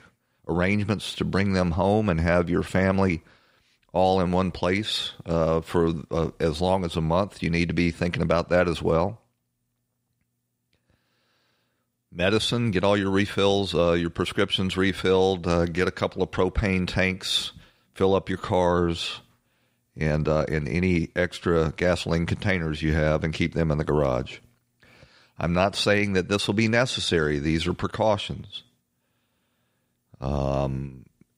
arrangements to bring them home and have your family all in one place uh, for uh, as long as a month you need to be thinking about that as well. medicine get all your refills uh, your prescriptions refilled uh, get a couple of propane tanks fill up your cars and in uh, any extra gasoline containers you have and keep them in the garage i'm not saying that this will be necessary these are precautions um